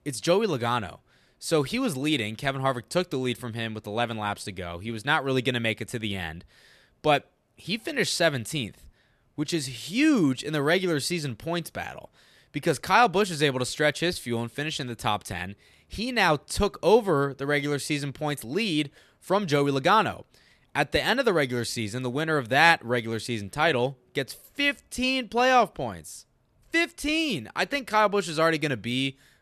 it's Joey Logano. So he was leading. Kevin Harvick took the lead from him with 11 laps to go. He was not really going to make it to the end, but he finished 17th, which is huge in the regular season points battle because Kyle Bush is able to stretch his fuel and finish in the top 10. He now took over the regular season points lead from Joey Logano. At the end of the regular season, the winner of that regular season title gets 15 playoff points. 15! I think Kyle Bush is already going to be